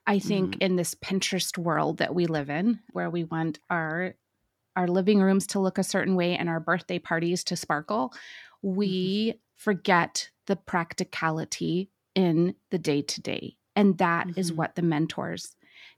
I mm-hmm. think in this Pinterest world that we live in, where we want our, our living rooms to look a certain way and our birthday parties to sparkle, mm-hmm. we forget the practicality in the day to day. And that mm-hmm. is what the mentors